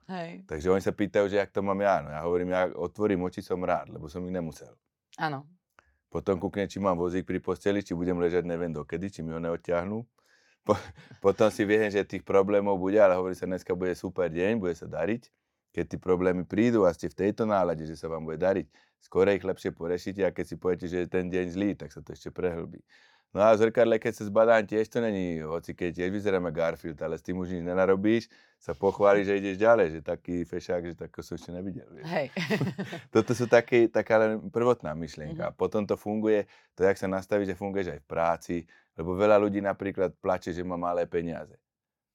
Hej. Takže oni sa pýtajú, že jak to mám ja. No ja hovorím, ja otvorím oči, som rád, lebo som ich nemusel. Áno. Potom kúkne, či mám vozík pri posteli, či budem ležať neviem dokedy, či mi ho neodťahnú. potom si viem, že tých problémov bude, ale hovorí sa, že dneska bude super deň, bude sa dariť. Keď tie problémy prídu a ste v tejto nálade, že sa vám bude dariť, skôr ich lepšie porešite a keď si poviete, že je ten deň zlý, tak sa to ešte prehlbí. No a zrkadle, keď sa zbadám, tiež to není, hoci keď tiež vyzeráme Garfield, ale s tým už nič nenarobíš, sa pochváli, že ideš ďalej, že taký fešák, že tak to som ešte nevidel. Hey. Toto sú také, taká len prvotná myšlienka. Mm-hmm. Potom to funguje, to je, ak sa nastaviť, že funguješ aj v práci, lebo veľa ľudí napríklad plače, že má malé peniaze.